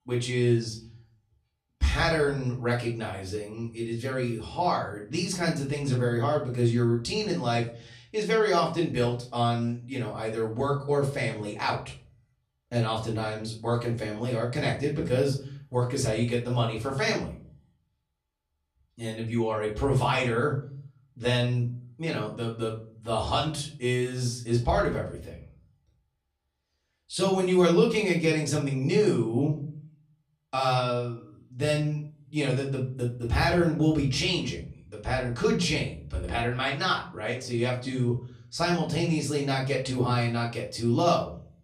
which is pattern recognizing, it is very hard. These kinds of things are very hard because your routine in life is very often built on, you know, either work or family out and oftentimes work and family are connected because work is how you get the money for family. And if you are a provider, then you know the the the hunt is is part of everything. So when you are looking at getting something new uh then you know the the the, the pattern will be changing. The pattern could change, but the pattern might not, right? So you have to simultaneously not get too high and not get too low.